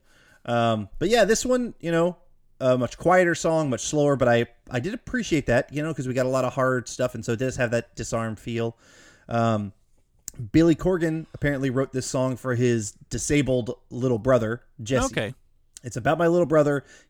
But yeah, this one, you know. A much quieter song, much slower, but I I did appreciate that, you know, because we got a lot of hard stuff, and so it does have that disarmed feel. Um, Billy Corgan apparently wrote this song for his disabled little brother Jesse. Okay, it's about my little brother.